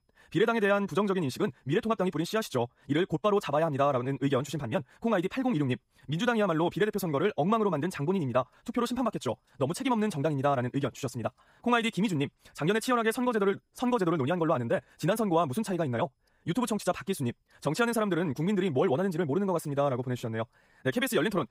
비례당에 대한 부정적인 인식은 미래통합당이 뿌린 씨앗이죠. 이를 곧바로 잡아야 합니다. 라는 의견 주신 반면, 콩아이디 8016님, 민주당이야말로 비례대표 선거를 엉망으로 만든 장본인입니다. 투표로 심판받겠죠. 너무 책임없는 정당입니다. 라는 의견 주셨습니다. 콩아이디 김희준님. 작년에 치열하게 선거제도를, 선거제도를 논의한 걸로 아는데, 지난 선거와 무슨 차이가 있나요? 유튜브 청취자 박기수님, 정치하는 사람들은 국민들이 뭘 원하는지를 모르는 것 같습니다. 라고 보내주셨네요. 네, KBS 열린 토론.